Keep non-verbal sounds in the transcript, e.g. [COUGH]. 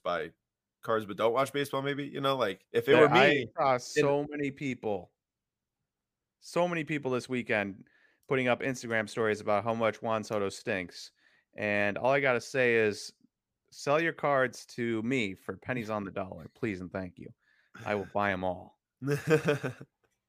buy cards but don't watch baseball. Maybe you know, like if it yeah, were me, I saw it, so many people, so many people this weekend putting up Instagram stories about how much Juan Soto stinks. And all I gotta say is, sell your cards to me for pennies on the dollar, please and thank you. I will buy them all. [LAUGHS]